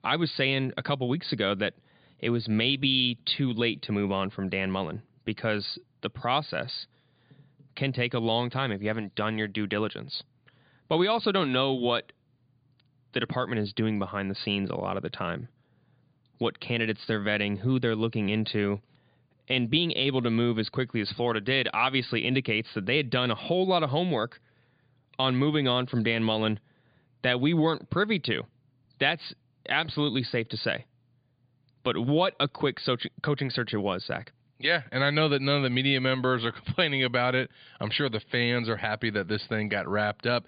I was saying a couple weeks ago that it was maybe too late to move on from Dan Mullen because the process. Can take a long time if you haven't done your due diligence. But we also don't know what the department is doing behind the scenes a lot of the time, what candidates they're vetting, who they're looking into. And being able to move as quickly as Florida did obviously indicates that they had done a whole lot of homework on moving on from Dan Mullen that we weren't privy to. That's absolutely safe to say. But what a quick so- coaching search it was, Zach. Yeah, and I know that none of the media members are complaining about it. I'm sure the fans are happy that this thing got wrapped up.